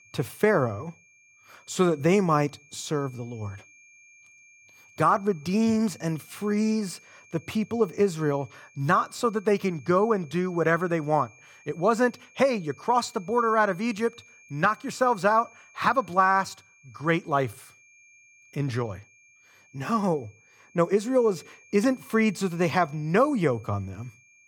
to Pharaoh. So that they might serve the Lord. God redeems and frees the people of Israel, not so that they can go and do whatever they want. It wasn't, hey, you cross the border out of Egypt, knock yourselves out, have a blast, great life, enjoy. No, no, Israel isn't freed so that they have no yoke on them.